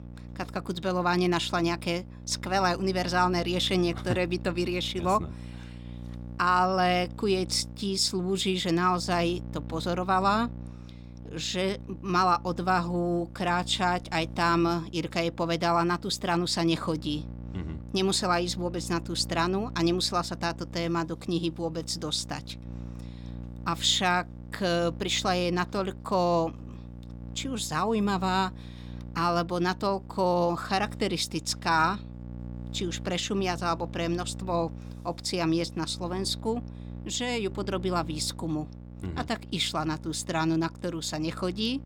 Katka Kucbelová našla nejaké skvelé univerzálne riešenie, ktoré by to vyriešilo. Jasné ale ku jej cti slúži, že naozaj to pozorovala, že mala odvahu kráčať, aj tam Irka jej povedala, na tú stranu sa nechodí. Mm-hmm. Nemusela ísť vôbec na tú stranu a nemusela sa táto téma do knihy vôbec dostať. Avšak prišla jej natoľko, či už zaujímavá, alebo natoľko charakteristická. Či už pre alebo pre množstvo obcí a miest na Slovensku, že ju podrobila výskumu mhm. a tak išla na tú stranu, na ktorú sa nechodí.